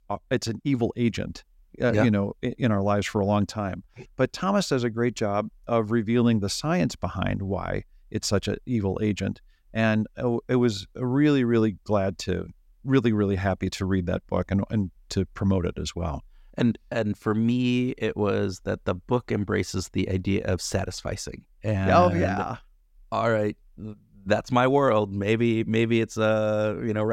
it's an evil agent, uh, yeah. you know, in, in our lives for a long time. But Thomas does a great job of revealing the science behind why it's such an evil agent. And uh, it was really, really glad to, really, really happy to read that book and and to promote it as well. And and for me, it was that the book embraces the idea of satisfying. Oh yeah. All right, that's my world. Maybe maybe it's a you know